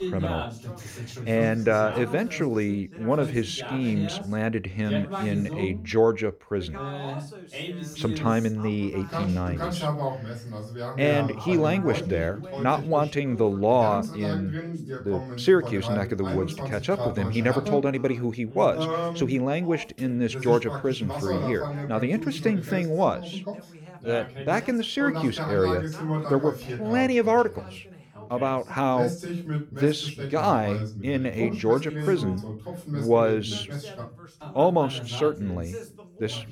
criminal, and uh, eventually one of his schemes landed him in a Georgia prison. Sometime in the 1890s, and he languished there, not wanting the law in the Syracuse neck of the woods to catch up with him. He never told anybody who he was, so he languished in this Georgia prison for a year. Now the interesting thing was. That back in the Syracuse area, there were plenty of articles about how this guy in a Georgia prison was almost certainly this